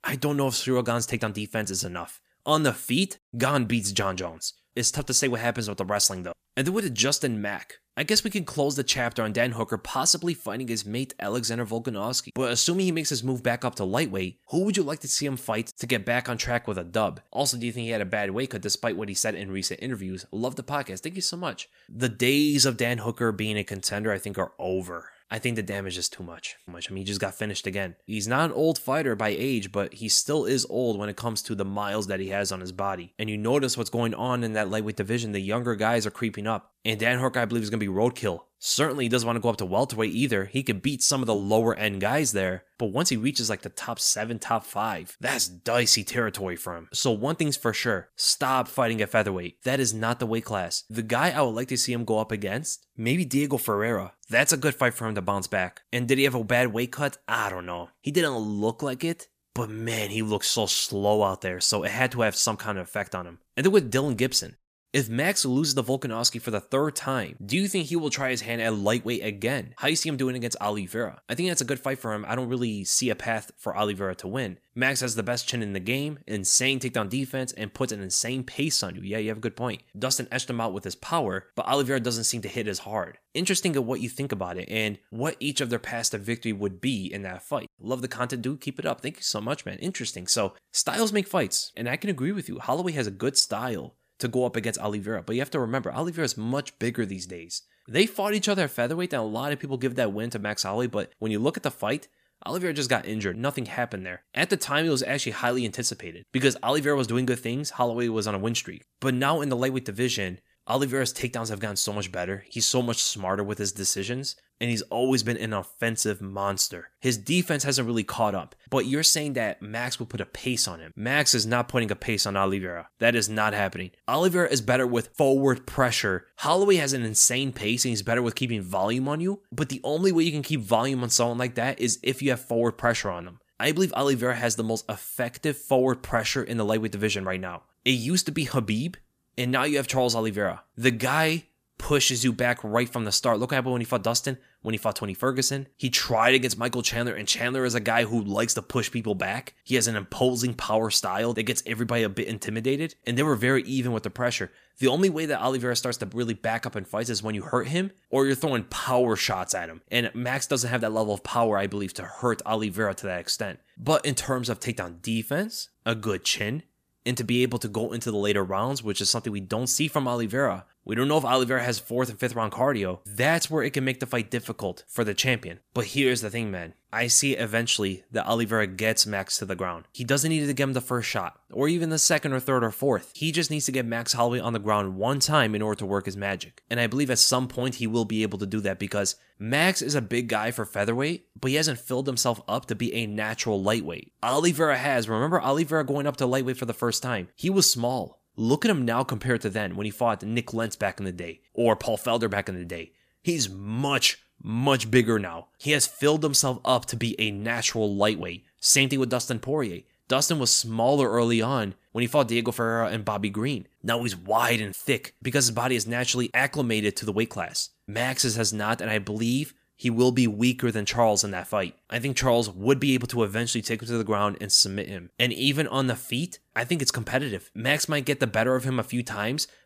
I don't know if Surreal Ghan's takedown defense is enough on the feet gone beats John Jones. It's tough to say what happens with the wrestling though. And then with Justin Mack. I guess we can close the chapter on Dan Hooker possibly fighting his mate Alexander Volkanovski. But assuming he makes his move back up to lightweight, who would you like to see him fight to get back on track with a dub? Also, do you think he had a bad cut despite what he said in recent interviews? Love the podcast. Thank you so much. The days of Dan Hooker being a contender, I think are over. I think the damage is too much. Much. I mean, he just got finished again. He's not an old fighter by age, but he still is old when it comes to the miles that he has on his body. And you notice what's going on in that lightweight division the younger guys are creeping up. And Dan Hork, I believe, is gonna be roadkill certainly he doesn't want to go up to welterweight either he could beat some of the lower end guys there but once he reaches like the top 7 top 5 that's dicey territory for him so one thing's for sure stop fighting at featherweight that is not the weight class the guy i would like to see him go up against maybe diego ferreira that's a good fight for him to bounce back and did he have a bad weight cut i don't know he didn't look like it but man he looked so slow out there so it had to have some kind of effect on him and then with dylan gibson if Max loses the volkanovski for the third time, do you think he will try his hand at lightweight again? How do you see him doing against Oliveira? I think that's a good fight for him. I don't really see a path for Oliveira to win. Max has the best chin in the game, insane takedown defense, and puts an insane pace on you. Yeah, you have a good point. Dustin etched him out with his power, but Oliveira doesn't seem to hit as hard. Interesting at what you think about it and what each of their paths to victory would be in that fight. Love the content, dude. Keep it up. Thank you so much, man. Interesting. So styles make fights, and I can agree with you. Holloway has a good style. To go up against Oliveira. But you have to remember, Oliveira is much bigger these days. They fought each other at Featherweight, and a lot of people give that win to Max Holloway. But when you look at the fight, Oliveira just got injured. Nothing happened there. At the time, it was actually highly anticipated because Oliveira was doing good things, Holloway was on a win streak. But now in the lightweight division, Oliveira's takedowns have gotten so much better. He's so much smarter with his decisions. And he's always been an offensive monster. His defense hasn't really caught up. But you're saying that Max will put a pace on him. Max is not putting a pace on Oliveira. That is not happening. Oliveira is better with forward pressure. Holloway has an insane pace and he's better with keeping volume on you. But the only way you can keep volume on someone like that is if you have forward pressure on them. I believe Oliveira has the most effective forward pressure in the lightweight division right now. It used to be Habib, and now you have Charles Oliveira. The guy. Pushes you back right from the start. Look at when he fought Dustin, when he fought Tony Ferguson. He tried against Michael Chandler, and Chandler is a guy who likes to push people back. He has an imposing power style that gets everybody a bit intimidated, and they were very even with the pressure. The only way that Oliveira starts to really back up in fights is when you hurt him or you're throwing power shots at him. And Max doesn't have that level of power, I believe, to hurt Oliveira to that extent. But in terms of takedown defense, a good chin, and to be able to go into the later rounds, which is something we don't see from Oliveira. We don't know if Oliveira has fourth and fifth round cardio. That's where it can make the fight difficult for the champion. But here's the thing, man. I see eventually that Oliveira gets Max to the ground. He doesn't need to give him the first shot, or even the second, or third, or fourth. He just needs to get Max Holloway on the ground one time in order to work his magic. And I believe at some point he will be able to do that because Max is a big guy for featherweight, but he hasn't filled himself up to be a natural lightweight. Oliveira has. Remember Oliveira going up to lightweight for the first time? He was small. Look at him now compared to then when he fought Nick Lentz back in the day or Paul Felder back in the day. He's much, much bigger now. He has filled himself up to be a natural lightweight. Same thing with Dustin Poirier. Dustin was smaller early on when he fought Diego Ferreira and Bobby Green. Now he's wide and thick because his body is naturally acclimated to the weight class. Max's has not, and I believe. He will be weaker than Charles in that fight. I think Charles would be able to eventually take him to the ground and submit him. And even on the feet, I think it's competitive. Max might get the better of him a few times,